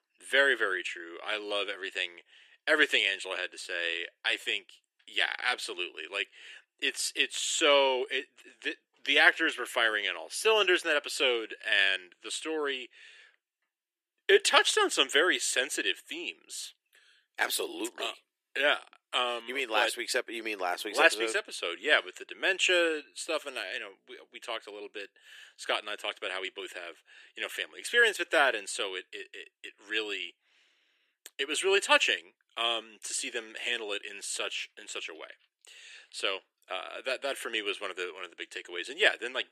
Very, very true. I love everything. Everything Angela had to say. I think, yeah, absolutely. Like. It's it's so it, the, the actors were firing in all cylinders in that episode and the story it touched on some very sensitive themes. Absolutely, uh, yeah. Um, you mean last but, week's episode? You mean last week's last episode? week's episode? Yeah, with the dementia stuff. And I you know we, we talked a little bit. Scott and I talked about how we both have you know family experience with that, and so it it, it, it really it was really touching um, to see them handle it in such in such a way. So. Uh, that, that for me was one of, the, one of the big takeaways and yeah then like